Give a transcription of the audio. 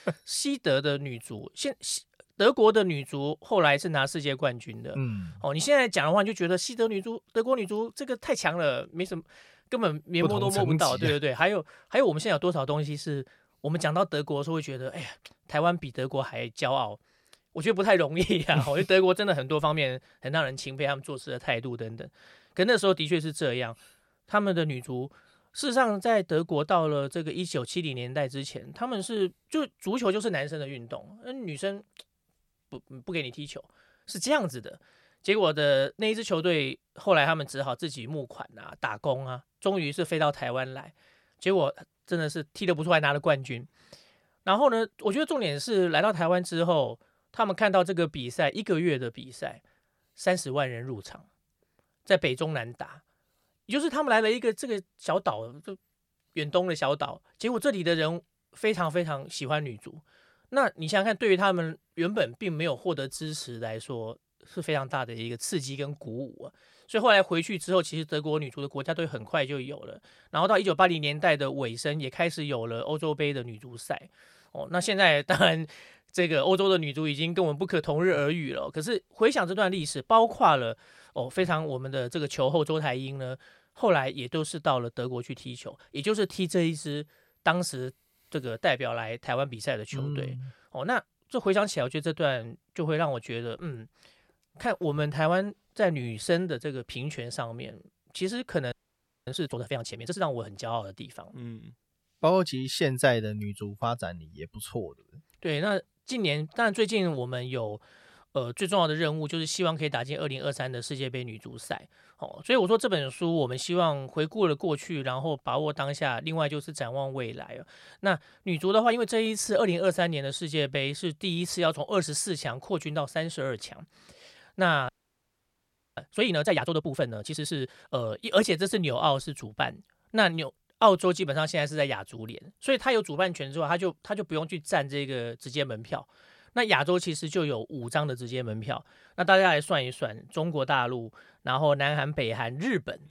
西德的女足，现西德国的女足后来是拿世界冠军的。嗯，哦，你现在讲的话，你就觉得西德女足、德国女足这个太强了，没什么，根本连摸都摸不到不、啊。对对对，还有还有，我们现在有多少东西是我们讲到德国的时候会觉得，哎呀，台湾比德国还骄傲？我觉得不太容易啊。我觉得德国真的很多方面很让人钦佩，他们做事的态度等等。可那时候的确是这样，他们的女足事实上在德国到了这个一九七零年代之前，他们是就足球就是男生的运动，嗯，女生不不给你踢球是这样子的。结果的那一支球队后来他们只好自己募款啊，打工啊，终于是飞到台湾来。结果真的是踢得不错，还拿了冠军。然后呢，我觉得重点是来到台湾之后，他们看到这个比赛一个月的比赛，三十万人入场。在北中南打，也就是他们来了一个这个小岛，就远东的小岛。结果这里的人非常非常喜欢女足。那你想想看，对于他们原本并没有获得支持来说，是非常大的一个刺激跟鼓舞啊。所以后来回去之后，其实德国女足的国家队很快就有了。然后到一九八零年代的尾声，也开始有了欧洲杯的女足赛。哦，那现在当然这个欧洲的女足已经跟我们不可同日而语了。可是回想这段历史，包括了。哦，非常，我们的这个球后周台英呢，后来也都是到了德国去踢球，也就是踢这一支当时这个代表来台湾比赛的球队。嗯、哦，那这回想起来，我觉得这段就会让我觉得，嗯，看我们台湾在女生的这个平权上面，其实可能是走的非常前面，这是让我很骄傲的地方。嗯，包括其实现在的女足发展也也不错的。对，那近年，但最近我们有。呃，最重要的任务就是希望可以打进二零二三的世界杯女足赛哦，所以我说这本书我们希望回顾了过去，然后把握当下，另外就是展望未来那女足的话，因为这一次二零二三年的世界杯是第一次要从二十四强扩军到三十二强，那所以呢，在亚洲的部分呢，其实是呃，而且这是纽澳是主办，那纽澳洲基本上现在是在亚足联，所以他有主办权之后，他就它就不用去占这个直接门票。那亚洲其实就有五张的直接门票，那大家来算一算，中国大陆，然后南韩、北韩、日本